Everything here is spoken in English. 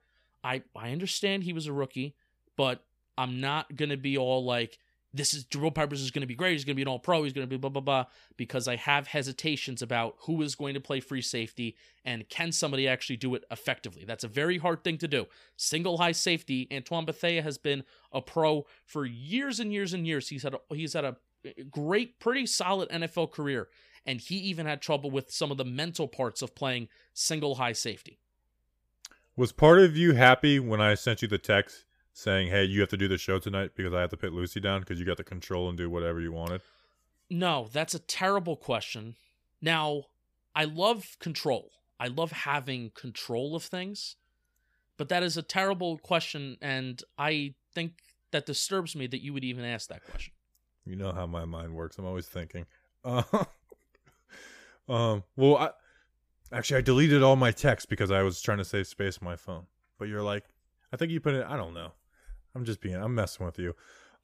I, I understand he was a rookie, but I'm not going to be all like, this is Drew Piper's is going to be great. He's going to be an all pro. He's going to be blah, blah, blah, because I have hesitations about who is going to play free safety and can somebody actually do it effectively? That's a very hard thing to do. Single high safety. Antoine Bethea has been a pro for years and years and years. He's had, a, he's had a great, pretty solid NFL career. And he even had trouble with some of the mental parts of playing single high safety. Was part of you happy when I sent you the text saying, hey, you have to do the show tonight because I have to put Lucy down because you got the control and do whatever you wanted? No, that's a terrible question. Now, I love control, I love having control of things, but that is a terrible question. And I think that disturbs me that you would even ask that question. You know how my mind works. I'm always thinking. Uh, um, well, I. Actually, I deleted all my texts because I was trying to save space on my phone. But you're like, I think you put it. In, I don't know. I'm just being. I'm messing with you.